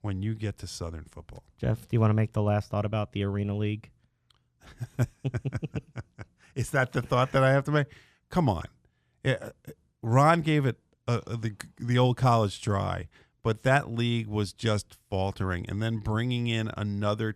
when you get to Southern football. Jeff, do you want to make the last thought about the Arena League? is that the thought that I have to make? come on Ron gave it uh, the the old college try but that league was just faltering and then bringing in another